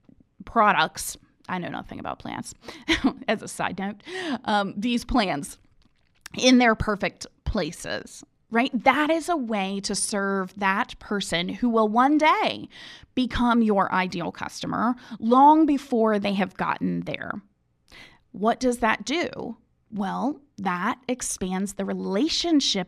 products i know nothing about plants as a side note um, these plants in their perfect places Right? That is a way to serve that person who will one day become your ideal customer long before they have gotten there. What does that do? Well, that expands the